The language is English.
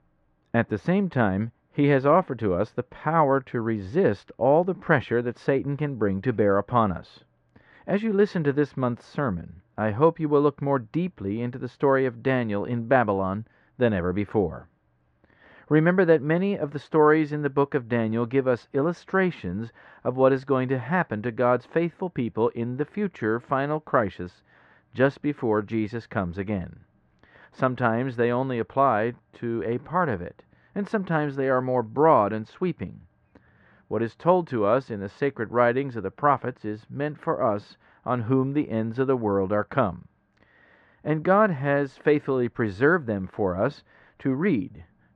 At the same time, he has offered to us the power to resist all the pressure that Satan can bring to bear upon us. As you listen to this month's sermon, I hope you will look more deeply into the story of Daniel in Babylon than ever before. Remember that many of the stories in the book of Daniel give us illustrations of what is going to happen to God's faithful people in the future final crisis just before Jesus comes again. Sometimes they only apply to a part of it, and sometimes they are more broad and sweeping. What is told to us in the sacred writings of the prophets is meant for us on whom the ends of the world are come. And God has faithfully preserved them for us to read,